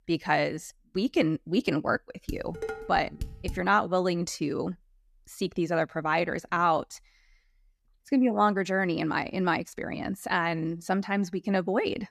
because we can we can work with you, but if you're not willing to seek these other providers out going to be a longer journey in my in my experience and sometimes we can avoid